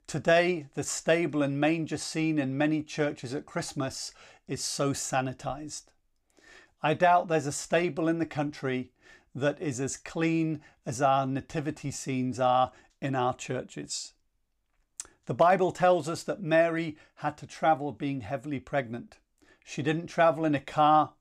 Today, the stable and manger scene in many churches at Christmas is so sanitized. I doubt there's a stable in the country that is as clean as our nativity scenes are in our churches. The Bible tells us that Mary had to travel being heavily pregnant. She didn't travel in a car